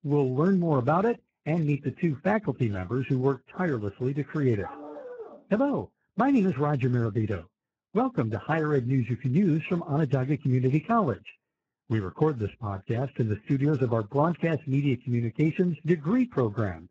we'll learn more about it and meet the two faculty members who work tirelessly to create it hello my name is Roger Mirabito. Welcome to Higher Ed News You Can Use from Onondaga Community College. We record this podcast in the studios of our Broadcast Media Communications degree program.